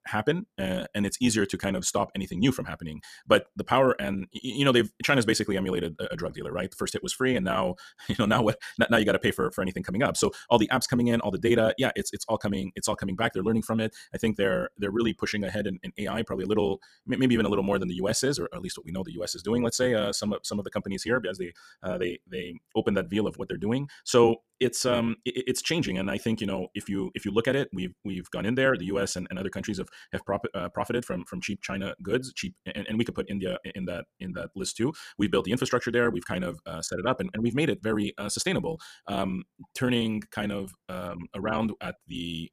happen uh, and it's easier to kind of stop anything new from happening but the power and you know they've china's basically emulated a, a drug dealer right the first hit was free and now you know now what now you got to pay for for anything coming up so all the apps coming in all the data yeah it's it's all coming it's all coming back they're learning from it i think they're they're really pushing ahead in, in ai probably a little maybe even a little more than the US is or at least what we know the US is doing let's say uh, some of some of the companies here as they uh, they they open that veil of what they're doing so it's um it, it's changing and i think you know if you if you look at it we've we've gone in there the US and, and other countries have have prof- uh, profited from from cheap china goods cheap and, and we could put india in that in that list too, we've built the infrastructure there. We've kind of uh, set it up, and, and we've made it very uh, sustainable. Um, turning kind of um, around at the